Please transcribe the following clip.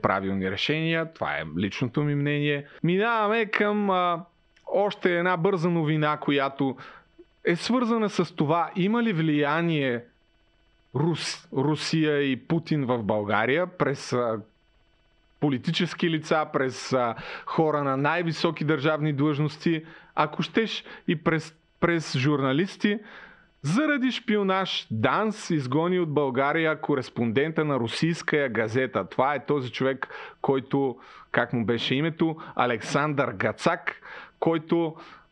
решения. Това е личното ми мнение. Минаваме към а, още една бърза новина, която е свързана с това, има ли влияние Рус, Русия и Путин в България през а, политически лица, през а, хора на най-високи държавни длъжности, ако щеш и през, през журналисти. Заради шпионаж, Данс изгони от България кореспондента на Русийска газета. Това е този човек, който, как му беше името, Александър Гацак, който